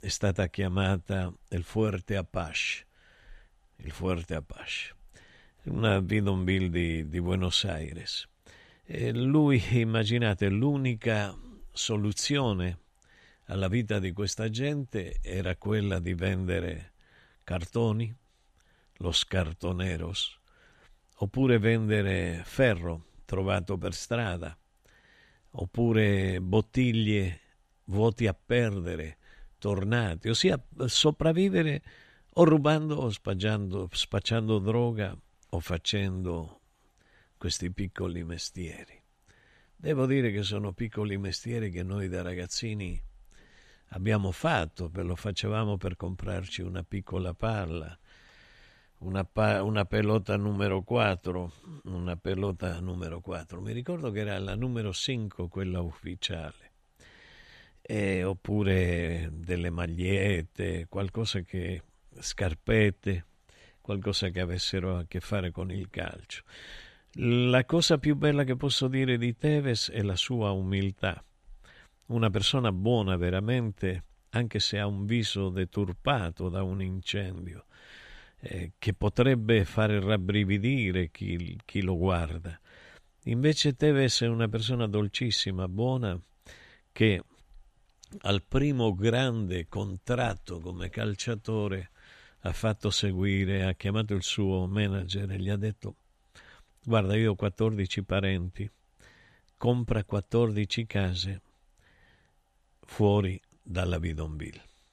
è stata chiamata il Fuerte Apache, il Fuerte Apache, una bidonville di, di Buenos Aires. E lui, immaginate, l'unica soluzione alla vita di questa gente era quella di vendere cartoni, los cartoneros oppure vendere ferro trovato per strada, oppure bottiglie voti a perdere, tornati, ossia sopravvivere o rubando o spacciando, spacciando droga o facendo questi piccoli mestieri. Devo dire che sono piccoli mestieri che noi da ragazzini abbiamo fatto, lo facevamo per comprarci una piccola palla, una, pa- una pelota numero 4, una pelota numero 4. Mi ricordo che era la numero 5 quella ufficiale. Eh, oppure delle magliette, qualcosa che. scarpette, qualcosa che avessero a che fare con il calcio. La cosa più bella che posso dire di Tevez è la sua umiltà. Una persona buona, veramente, anche se ha un viso deturpato da un incendio, eh, che potrebbe far rabbrividire chi, chi lo guarda. Invece, Tevez è una persona dolcissima, buona, che. Al primo grande contratto come calciatore ha fatto seguire, ha chiamato il suo manager e gli ha detto: guarda, io ho 14 parenti, compra 14 case fuori dalla Bidonville,